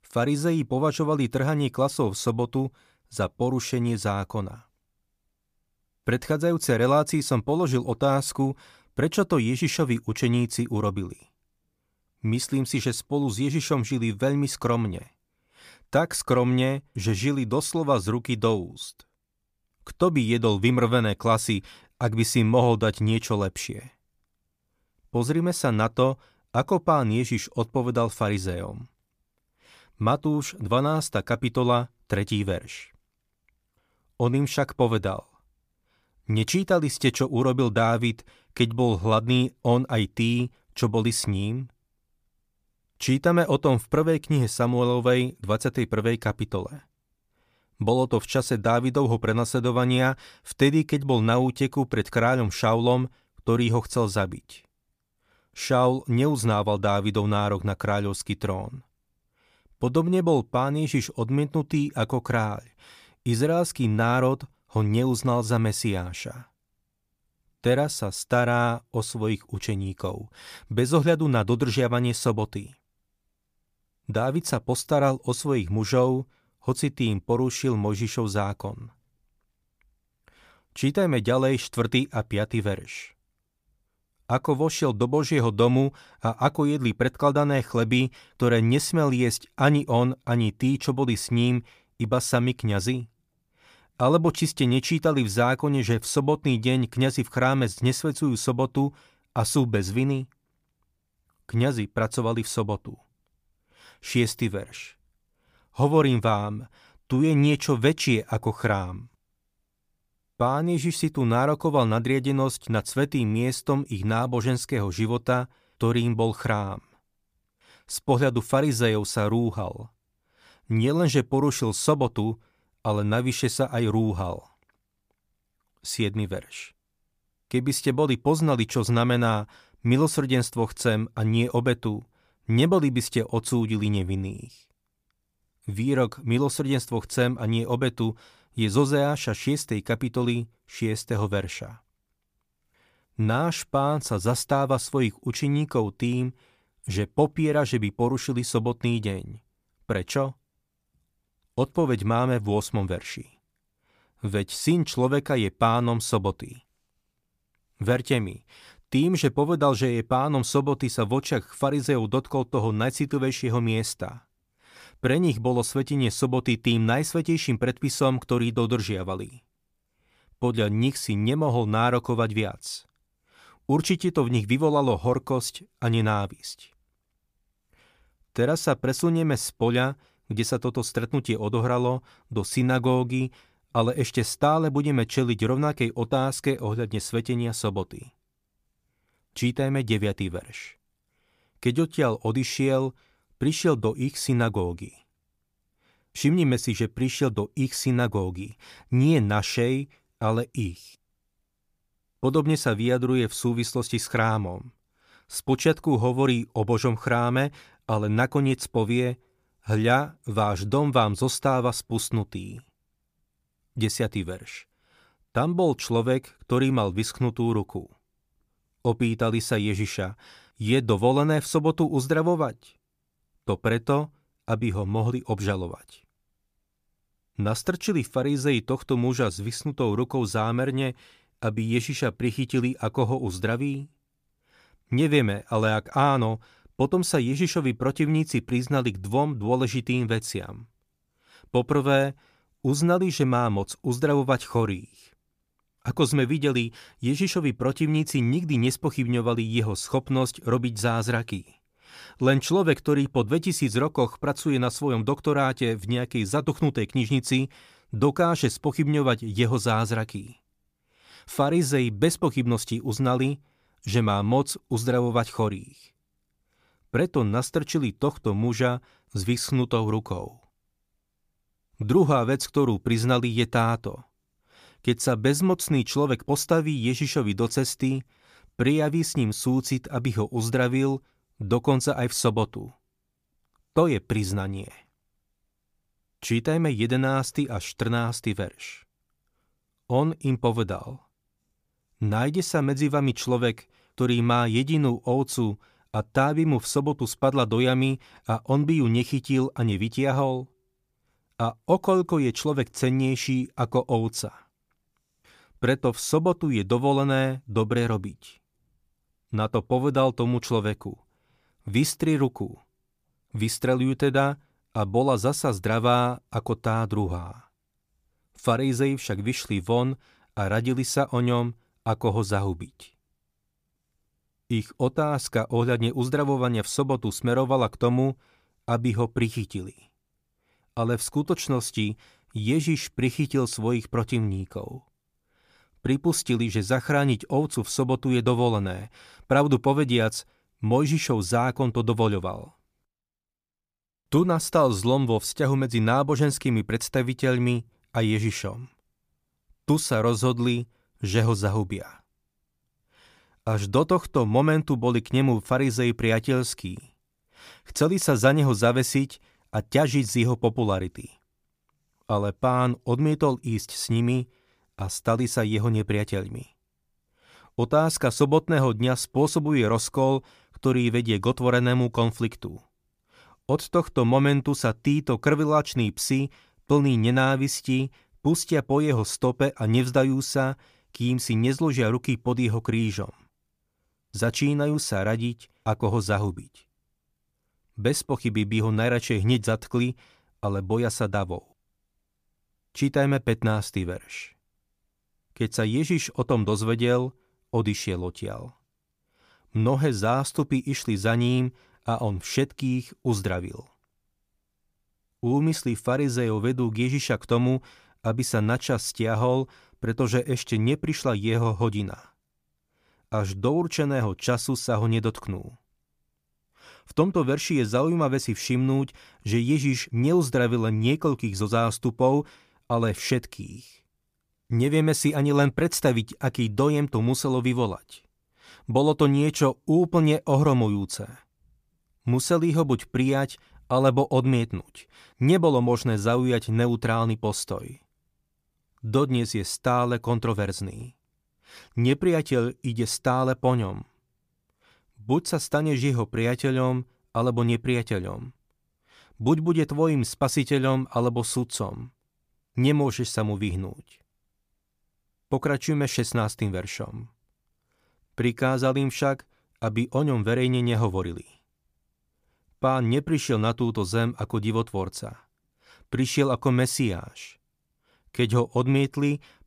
Farizei považovali trhanie klasov v sobotu za porušenie zákona. Predchádzajúce predchádzajúcej relácii som položil otázku, prečo to Ježišovi učeníci urobili. Myslím si, že spolu s Ježišom žili veľmi skromne. Tak skromne, že žili doslova z ruky do úst. Kto by jedol vymrvené klasy, ak by si mohol dať niečo lepšie? Pozrime sa na to, ako pán Ježiš odpovedal farizeom. Matúš, 12. kapitola, 3. verš. On im však povedal: Nečítali ste, čo urobil Dávid, keď bol hladný on aj tí, čo boli s ním? Čítame o tom v prvej knihe Samuelovej, 21. kapitole. Bolo to v čase Dávidovho prenasledovania, vtedy keď bol na úteku pred kráľom Šaulom, ktorý ho chcel zabiť. Šaul neuznával Dávidov nárok na kráľovský trón. Podobne bol pán Ježiš odmietnutý ako kráľ. Izraelský národ ho neuznal za Mesiáša. Teraz sa stará o svojich učeníkov, bez ohľadu na dodržiavanie soboty. Dávid sa postaral o svojich mužov, hoci tým porušil Mojžišov zákon. Čítajme ďalej 4. a 5. verš. Ako vošiel do Božieho domu a ako jedli predkladané chleby, ktoré nesmel jesť ani on, ani tí, čo boli s ním, iba sami kňazi. Alebo či ste nečítali v zákone, že v sobotný deň kňazi v chráme znesvecujú sobotu a sú bez viny? Kňazi pracovali v sobotu. 6. verš. Hovorím vám, tu je niečo väčšie ako chrám. Pán Ježiš si tu nárokoval nadriedenosť nad svetým miestom ich náboženského života, ktorým bol chrám. Z pohľadu farizejov sa rúhal. Nielenže porušil sobotu, ale navyše sa aj rúhal. 7. verš Keby ste boli poznali, čo znamená milosrdenstvo chcem a nie obetu, neboli by ste odsúdili nevinných. Výrok milosrdenstvo chcem a nie obetu je zo Záša 6. kapitoly 6. verša. Náš pán sa zastáva svojich učinníkov tým, že popiera, že by porušili sobotný deň. Prečo? Odpoveď máme v 8. verši. Veď syn človeka je pánom soboty. Verte mi, tým, že povedal, že je pánom soboty, sa v očiach farizeov dotkol toho najcitovejšieho miesta. Pre nich bolo svetenie soboty tým najsvetejším predpisom, ktorý dodržiavali. Podľa nich si nemohol nárokovať viac. Určite to v nich vyvolalo horkosť a nenávisť. Teraz sa presunieme z polia, kde sa toto stretnutie odohralo, do synagógy, ale ešte stále budeme čeliť rovnakej otázke ohľadne svetenia soboty. Čítajme 9. verš. Keď odtiaľ odišiel, prišiel do ich synagógy. Všimnime si, že prišiel do ich synagógy, nie našej, ale ich. Podobne sa vyjadruje v súvislosti s chrámom. Spočiatku hovorí o Božom chráme, ale nakoniec povie, hľa, váš dom vám zostáva spustnutý. 10. verš. Tam bol človek, ktorý mal vyschnutú ruku opýtali sa Ježiša, je dovolené v sobotu uzdravovať? To preto, aby ho mohli obžalovať. Nastrčili farizei tohto muža s vysnutou rukou zámerne, aby Ježiša prichytili, ako ho uzdraví? Nevieme, ale ak áno, potom sa Ježišovi protivníci priznali k dvom dôležitým veciam. Poprvé, uznali, že má moc uzdravovať chorých. Ako sme videli, Ježišovi protivníci nikdy nespochybňovali jeho schopnosť robiť zázraky. Len človek, ktorý po 2000 rokoch pracuje na svojom doktoráte v nejakej zatuchnutej knižnici, dokáže spochybňovať jeho zázraky. Farizej bez pochybnosti uznali, že má moc uzdravovať chorých. Preto nastrčili tohto muža s vyschnutou rukou. Druhá vec, ktorú priznali, je táto – keď sa bezmocný človek postaví Ježišovi do cesty, prijaví s ním súcit, aby ho uzdravil, dokonca aj v sobotu. To je priznanie. Čítajme 11. a 14. verš. On im povedal. Nájde sa medzi vami človek, ktorý má jedinú ovcu a tá by mu v sobotu spadla do jamy a on by ju nechytil a nevytiahol? A okolko je človek cennejší ako ovca? Preto v sobotu je dovolené dobre robiť. Na to povedal tomu človeku, vystri ruku. ju teda a bola zasa zdravá ako tá druhá. Farizej však vyšli von a radili sa o ňom, ako ho zahubiť. Ich otázka ohľadne uzdravovania v sobotu smerovala k tomu, aby ho prichytili. Ale v skutočnosti Ježiš prichytil svojich protivníkov. Pripustili, že zachrániť ovcu v sobotu je dovolené. Pravdu povediac, Mojžišov zákon to dovoľoval. Tu nastal zlom vo vzťahu medzi náboženskými predstaviteľmi a Ježišom. Tu sa rozhodli, že ho zahubia. Až do tohto momentu boli k nemu farizeji priateľskí. Chceli sa za neho zavesiť a ťažiť z jeho popularity. Ale pán odmietol ísť s nimi a stali sa jeho nepriateľmi. Otázka sobotného dňa spôsobuje rozkol, ktorý vedie k otvorenému konfliktu. Od tohto momentu sa títo krvilační psi, plní nenávisti, pustia po jeho stope a nevzdajú sa, kým si nezložia ruky pod jeho krížom. Začínajú sa radiť, ako ho zahubiť. Bez pochyby by ho najradšej hneď zatkli, ale boja sa davou. Čítajme 15. verš keď sa Ježiš o tom dozvedel, odišiel odtiaľ. Mnohé zástupy išli za ním a on všetkých uzdravil. Úmysly farizejov vedú k Ježiša k tomu, aby sa načas stiahol, pretože ešte neprišla jeho hodina. Až do určeného času sa ho nedotknú. V tomto verši je zaujímavé si všimnúť, že Ježiš neuzdravil len niekoľkých zo zástupov, ale všetkých. Nevieme si ani len predstaviť, aký dojem to muselo vyvolať. Bolo to niečo úplne ohromujúce. Museli ho buď prijať alebo odmietnúť. Nebolo možné zaujať neutrálny postoj. Dodnes je stále kontroverzný. Nepriateľ ide stále po ňom. Buď sa staneš jeho priateľom alebo nepriateľom. Buď bude tvojim spasiteľom alebo sudcom. Nemôžeš sa mu vyhnúť. Pokračujme 16. veršom. Prikázal im však, aby o ňom verejne nehovorili. Pán neprišiel na túto zem ako divotvorca. Prišiel ako mesiáš. Keď ho odmietli,